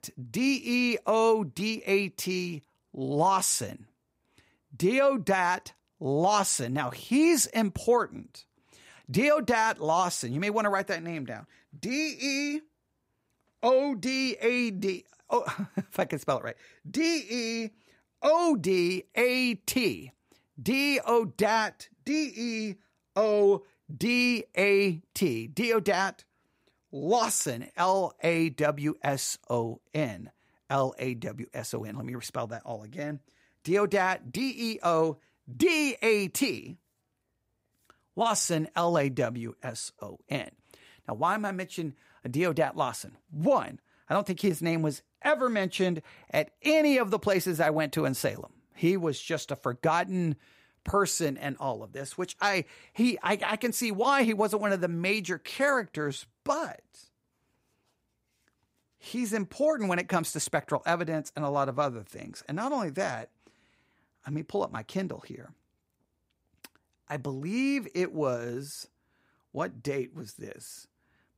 d-e-o-d-a-t lawson deodat lawson now he's important deodat lawson you may want to write that name down D-E- O D A D, if I can spell it right. D E O D A T, D O D A T, D E O D A T, D O D A T. Lawson, L A W S O N, L A W S O N. Let me spell that all again. D O D A T, D E O D A T. Lawson, L A W S O N. Now, why am I mentioning Deodat Lawson? One, I don't think his name was ever mentioned at any of the places I went to in Salem. He was just a forgotten person, and all of this, which I he I, I can see why he wasn't one of the major characters. But he's important when it comes to spectral evidence and a lot of other things. And not only that, let me pull up my Kindle here. I believe it was what date was this?